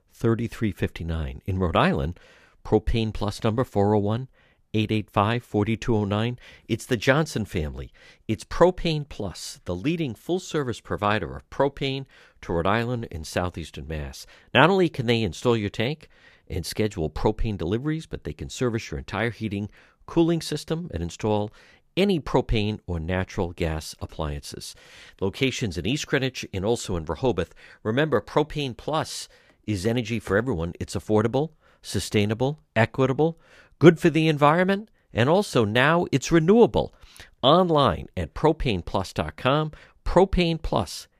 thirty three fifty nine in rhode island propane plus number four oh one 885 4209. It's the Johnson family. It's Propane Plus, the leading full service provider of propane to Rhode Island and southeastern Mass. Not only can they install your tank and schedule propane deliveries, but they can service your entire heating, cooling system, and install any propane or natural gas appliances. Locations in East Greenwich and also in Rehoboth. Remember, Propane Plus is energy for everyone. It's affordable, sustainable, equitable. Good for the environment, and also now it's renewable. Online at propaneplus.com, Propane Plus,